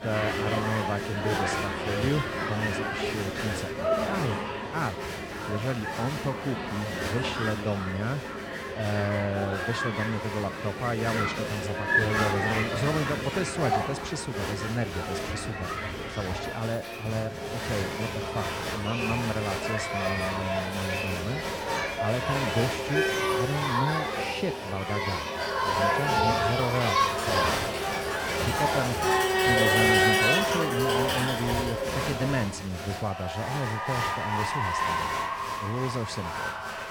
I don't know if I can do this stuff for you, to nie jest jakiś 5 sekund, ale, ale, jeżeli on to kupi, wyśle do mnie, Eee, Wyślę do mnie tego laptopa, ja mu jeszcze tam zapakuję, dobra, zrobię, zrobię to, bo to jest, słuchajcie, to jest przysługa, to jest energia, to jest przysługa w całości, ale, ale, okej, okay, what the fuck. Mam, mam relację z tym moim, moim, moim znajomym, ale ten gościu, I don't know shit about that guy. Rozumiecie? Nie, zero relacji w całości. I potem mnie mój znajomy z nim połączył i mu, on, on mówi, takie demencji mi wykłada, że, o, że to, że to, wie, słuchaj, stary, the rules are simple.